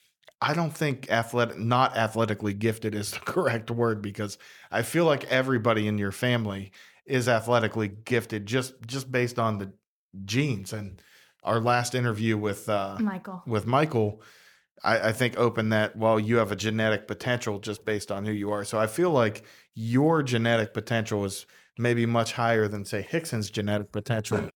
I don't think athletic not athletically gifted is the correct word because I feel like everybody in your family is athletically gifted just just based on the genes. And our last interview with uh, Michael, with Michael, I, I think opened that well, you have a genetic potential just based on who you are. So I feel like your genetic potential is maybe much higher than say Hickson's genetic potential